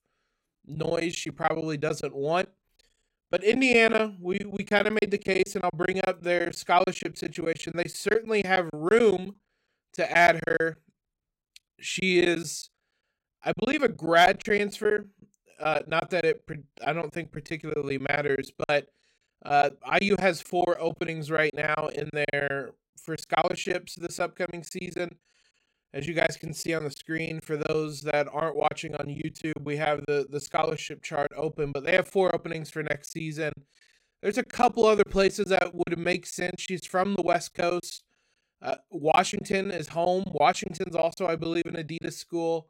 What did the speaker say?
noise she probably doesn't want but indiana we we kind of made the case and i'll bring up their scholarship situation they certainly have room to add her she is I believe a grad transfer, uh, not that it, I don't think particularly matters, but uh, IU has four openings right now in there for scholarships this upcoming season. As you guys can see on the screen, for those that aren't watching on YouTube, we have the, the scholarship chart open, but they have four openings for next season. There's a couple other places that would make sense. She's from the West Coast, uh, Washington is home. Washington's also, I believe, an Adidas school.